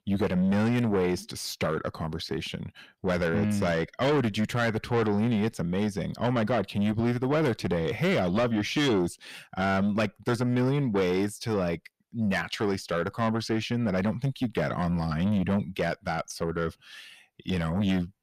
you get a million ways to start a conversation whether it's mm. like oh did you try the tortellini it's amazing oh my god can you believe the weather today hey i love your shoes um like there's a million ways to like naturally start a conversation that I don't think you get online. You don't get that sort of, you know, you